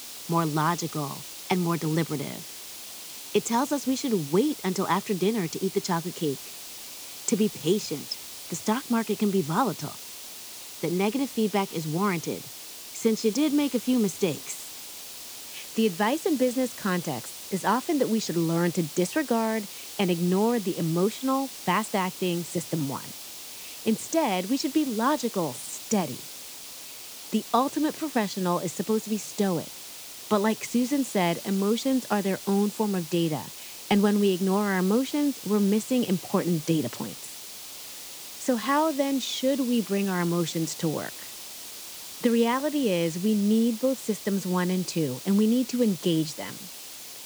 more logical, and more deliberative. It tells us we should wait until after dinner to eat the chocolate cake. To be patient, the stock market can be volatile. That negative feedback is warranted, since you did make a few mistakes. The advice in business contexts is often that we should learn to disregard and ignore the emotional, fast acting System One. Instead, we should be logical, steady. The ultimate professional is supposed to be stoic, but like Susan said, emotions are their own form of data, and when we ignore our emotions, we're missing important data points. So how then should we bring our emotions to work? The reality is we need both systems one and two, and we need to engage them.